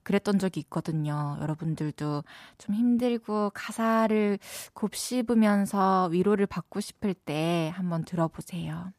그랬던 적이 있거든요. 여러분들도 좀 힘들고 가사를 곱씹으면서 위로를 받고 싶을 때 한번 들어보세요.